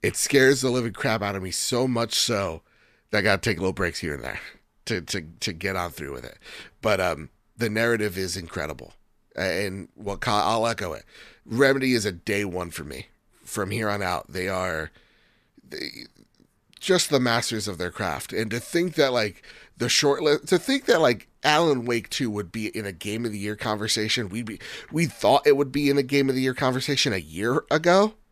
It scares the living crap out of me so much so that I got to take a little breaks here and there to to to get on through with it. But um, the narrative is incredible. And well, I'll echo it. Remedy is a day one for me. From here on out, they are they, just the masters of their craft. And to think that like the short to think that like Alan Wake two would be in a game of the year conversation, we'd be we thought it would be in a game of the year conversation a year ago.